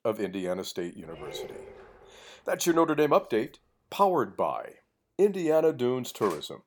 of Indiana State University. That's your Notre Dame update powered by Indiana Dunes Tourism